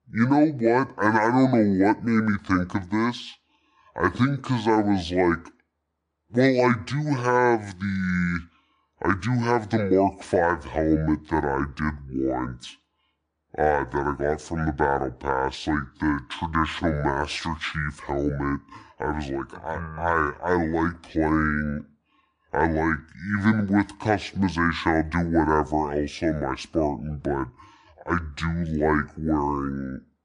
you know what? And I don't know what made me think of this. I think because I was like, well, I do have the, I do have the Mark V helmet that I did want, uh, that I got from the battle pass, like the traditional Master Chief helmet. I was like, mm-hmm. I, I, I like playing. I like even with customization, I'll do whatever else on my Spartan, but I do like wearing.